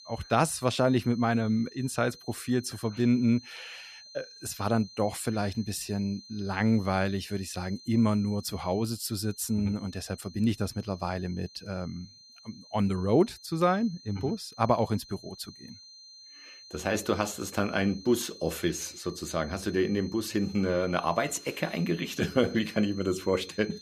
auch das wahrscheinlich mit meinem Insights-Profil zu verbinden. Es war dann doch vielleicht ein bisschen langweilig, würde ich sagen, immer nur zu Hause zu sitzen. Und deshalb verbinde ich das mittlerweile mit ähm, On the Road zu sein, im Bus, mhm. aber auch ins Büro zu gehen. Das heißt, du hast es dann ein Bus-Office sozusagen. Hast du dir in dem Bus hinten eine, eine Arbeitsecke eingerichtet? Wie kann ich mir das vorstellen?